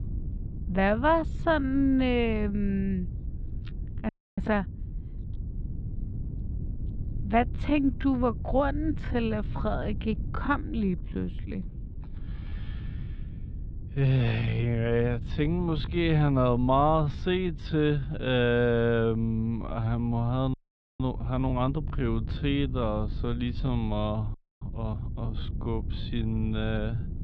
hvad var sådan øh, altså hvad tænkte du var grunden til, at Frederik ikke kom lige pludselig? Ja, jeg tænkte måske, at han havde meget at se til, og uh, han må have, no- have nogle andre prioriteter, og så ligesom at, at, at skubbe sin uh,